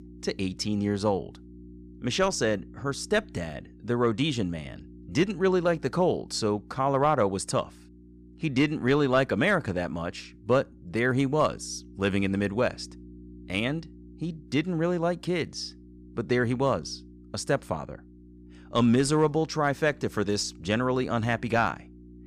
to 18 years old. Michelle said her stepdad, the Rhodesian man, didn't really like the cold, so Colorado was tough. He didn't really like America that much, but there he was, living in the Midwest. And he didn't really like kids, but there he was, a stepfather. A miserable trifecta for this generally unhappy guy.